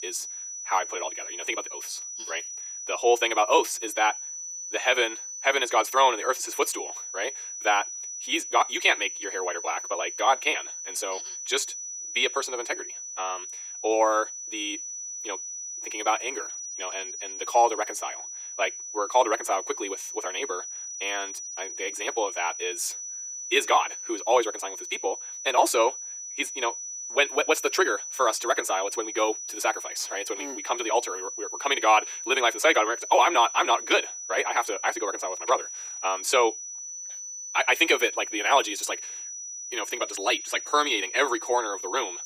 is how I put it all together. You know, think about the oaths, mm-hmm. right? The whole thing about oaths is that the heaven heaven is god's throne and the earth is his footstool right that he's got you can't make your hair white or black but like god can and so mm-hmm. just be a person of integrity um or the you know thinking about anger you know and and the call to reconcile like we're called to reconcile quickly with with our neighbor and I, the example of that is is God who is always reconciling with his people and also he's you know when what what's the trigger for us to reconcile it's when we go to the sacrifice right it's when we mm. we come to the altar and we we're, we're coming to God living life in the sight of God and we're like oh I'm not I'm not good right I have to I have to go reconcile with my brother um so I I think of it like the analogy is just like you know, think about just light just like permeating every corner of the room.